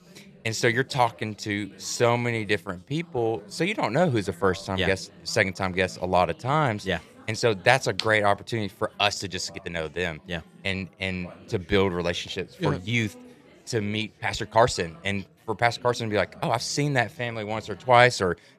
and so you're talking to so many different people so you don't know who's a first time yeah. guest second time guest a lot of times yeah and so that's a great opportunity for us to just get to know them yeah and and to build relationships for yeah. youth to meet pastor carson and for pastor carson to be like oh i've seen that family once or twice or